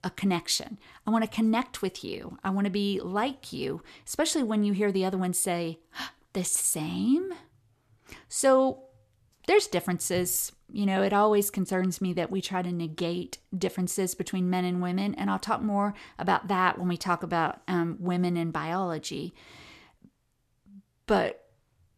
a connection. I want to connect with you. I want to be like you, especially when you hear the other one say the same? So there's differences. You know, it always concerns me that we try to negate differences between men and women, and I'll talk more about that when we talk about um, women in biology. But